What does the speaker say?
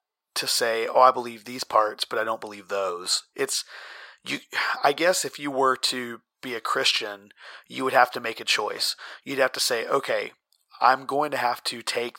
to say oh i believe these parts but i don't believe those it's you i guess if you were to be a Christian, you would have to make a choice. You'd have to say, okay, I'm going to have to take